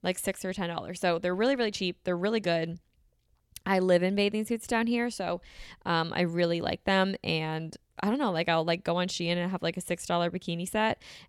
like six or $10. So they're really, really cheap. They're really good. I live in bathing suits down here. So um, I really like them. And, I don't know, like I'll like go on Shein and I'll have like a $6 bikini set.